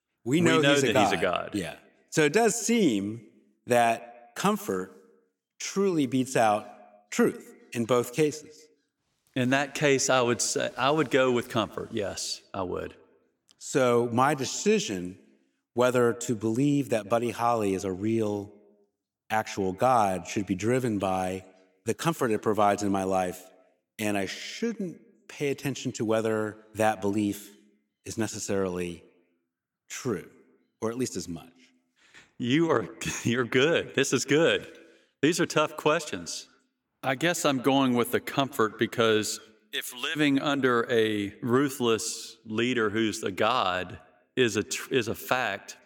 we know, we know, he's know that God. he's a God. Yeah. So it does seem that comfort truly beats out truth in both cases. In that case, I would say I would go with comfort. Yes, I would. So, my decision whether to believe that Buddy Holly is a real, actual God should be driven by the comfort it provides in my life. And I shouldn't pay attention to whether that belief is necessarily true or at least as much. You are, you're good. This is good. These are tough questions. I guess I'm going with the comfort because if living under a ruthless leader who's a god is a tr- is a fact